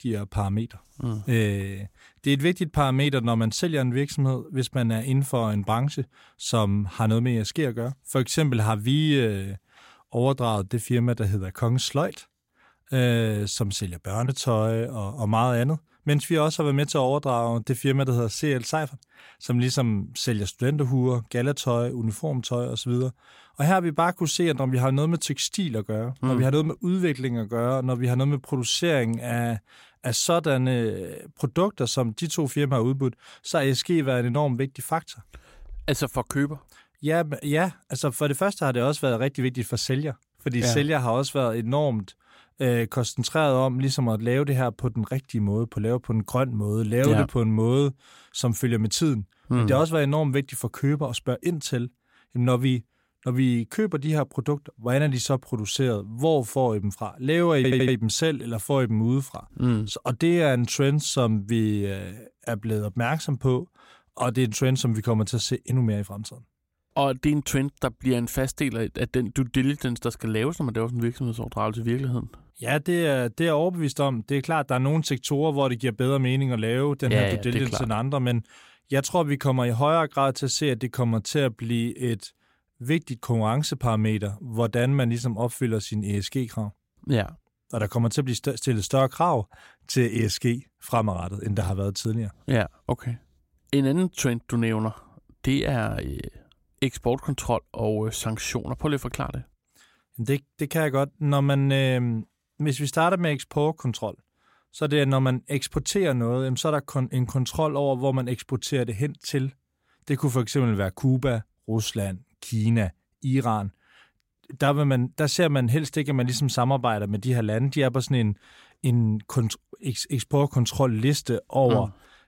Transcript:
parameter. Mm. Øh, det er et vigtigt parameter, når man sælger en virksomhed, hvis man er inden for en branche, som har noget med at ske at gøre. For eksempel har vi øh, overdraget det firma, der hedder Kongens Sløjt, øh, som sælger børnetøj og, og meget andet mens vi også har været med til at overdrage det firma, der hedder CL Cypher, som ligesom sælger studenterhure, gallertøj, uniformtøj osv. Og her har vi bare kunne se, at når vi har noget med tekstil at gøre, mm. når vi har noget med udvikling at gøre, når vi har noget med producering af, af sådanne produkter, som de to firmaer har udbudt, så har SG været en enorm vigtig faktor. Altså for køber? Ja, ja, Altså for det første har det også været rigtig vigtigt for sælger, fordi ja. sælger har også været enormt... Øh, koncentreret om, ligesom at lave det her på den rigtige måde, på lave på en grøn måde, lave yeah. det på en måde, som følger med tiden. Mm. Men det har også været enormt vigtigt for køber at spørge ind til, når vi, når vi køber de her produkter, hvordan er de så produceret? Hvor får I dem fra? Laver I dem selv, eller får I dem udefra? Mm. Så, og det er en trend, som vi øh, er blevet opmærksom på, og det er en trend, som vi kommer til at se endnu mere i fremtiden. Og det er en trend, der bliver en fast del af den due diligence, der skal laves, når man laver sådan en virksomhedsoverdrag til virkeligheden. Ja, det er, det er overbevist om. Det er klart, at der er nogle sektorer, hvor det giver bedre mening at lave den ja, her due diligence ja, end andre, men jeg tror, at vi kommer i højere grad til at se, at det kommer til at blive et vigtigt konkurrenceparameter, hvordan man ligesom opfylder sin ESG-krav. Ja. Og der kommer til at blive større, stillet større krav til ESG fremadrettet, end der har været tidligere. Ja, okay. En anden trend, du nævner, det er eksportkontrol og øh, sanktioner. på at forklare det. det. Det kan jeg godt. Når man, øh, hvis vi starter med eksportkontrol, så er det, når man eksporterer noget, så er der en kontrol over, hvor man eksporterer det hen til. Det kunne fx være Kuba, Rusland, Kina, Iran. Der, vil man, der ser man helst ikke, at man ligesom samarbejder med de her lande. De er bare sådan en, en kont- eksportkontrolliste over